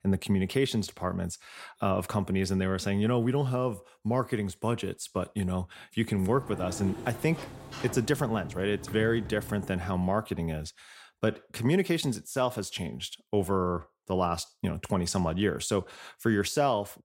in the communications departments of companies, and they were saying, you know we don't have marketing's budgets, but you know if you can work with us and I think it's a different lens, right It's very different than how marketing is, but communications itself has changed over the last you know 20 some odd years so for yourself